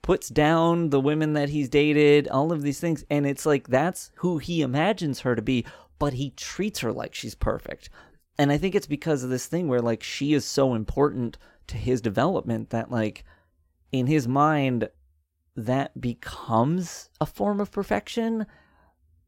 puts down the women that he's dated all of these things and it's like that's who he imagines her to be but he treats her like she's perfect and i think it's because of this thing where like she is so important to his development that like in his mind that becomes a form of perfection